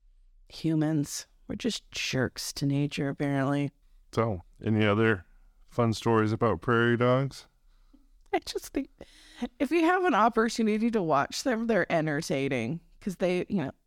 Humans were just jerks to nature, apparently. So, any other fun stories about prairie dogs? I just think if you have an opportunity to watch them, they're entertaining because they, you know.